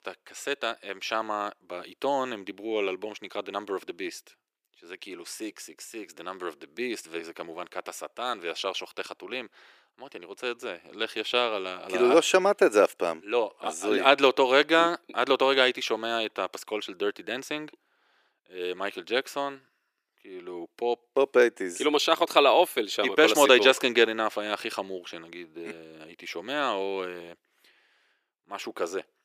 הקסטה, הם שמה בעיתון, הם דיברו על אלבום שנקרא The Number of the Beast. שזה כאילו 6, 6, 6, the number of the beast, וזה כמובן קט השטן, וישר שוחטי חתולים. אמרתי, אני רוצה את זה, לך ישר על ה... כאילו, על לא העט. שמעת את זה אף פעם. לא, אני. עד, אני. לא, עד, לא. לא עד לאותו רגע, עד לאותו רגע הייתי שומע את הפסקול של dirty dancing, מייקל ג'קסון, כאילו פופ... פופ אייטיז. כאילו משך אותך לאופל שם, כל הסיפור. היפש מאוד, I just can't get enough, היה הכי חמור שנגיד הייתי שומע, או משהו כזה.